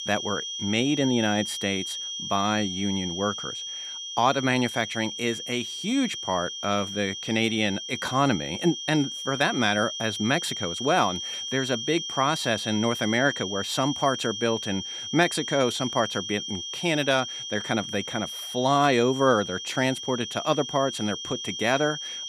that were made in the United States by union workers. Auto manufacturing is a huge part of the Canadian economy, and, and for that matter, as Mexico as well. And there's a big process in North America where some parts are built in Mexico, some parts are built in Canada. They're kind of, they kind of fly over or they're transported to other parts and they're put together.